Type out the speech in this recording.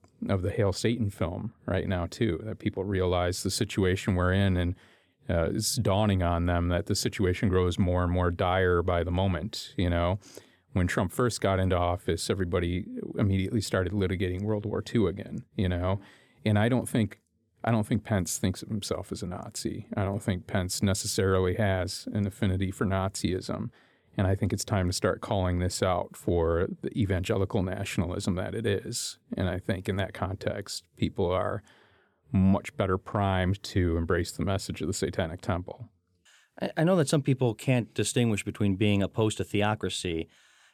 of the hail satan film right now too that people realize the situation we're in and uh, it's dawning on them that the situation grows more and more dire by the moment. You know, when Trump first got into office, everybody immediately started litigating World War II again. You know, and I don't think I don't think Pence thinks of himself as a Nazi. I don't think Pence necessarily has an affinity for Nazism, and I think it's time to start calling this out for the evangelical nationalism that it is. And I think in that context, people are. Much better primed to embrace the message of the Satanic Temple. I know that some people can't distinguish between being opposed to theocracy